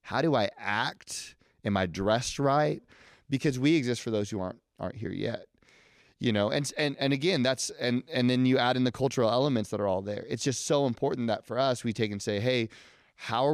How do I act? Am I dressed right? Because we exist for those who aren't aren't here yet, you know. And and and again that's and and then you add in the cultural elements that are all there. It's just so important that for us we take and say hey. How